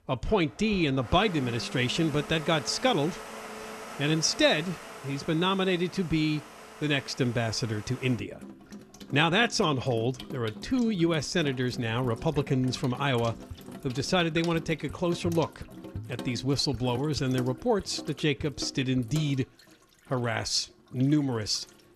appointee in the Biden administration, but that got scuttled. And instead, he's been nominated to be the next ambassador to India. Now that's on hold. There are two U.S. senators now, Republicans from Iowa who've decided they want to take a closer look at these whistleblowers and their reports that jacobs did indeed harass numerous